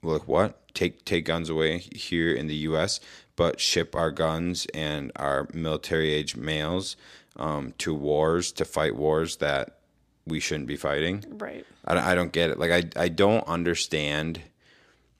Like, what take take guns away here in the U.S. but ship our guns and our military age males um, to wars to fight wars that we shouldn't be fighting? Right. I, I don't get it. Like, I I don't understand.